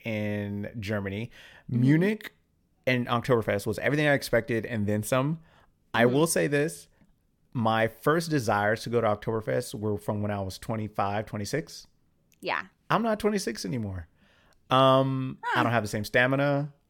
in germany munich and oktoberfest was everything i expected and then some mm-hmm. i will say this my first desires to go to oktoberfest were from when i was 25 26 yeah i'm not 26 anymore um huh. i don't have the same stamina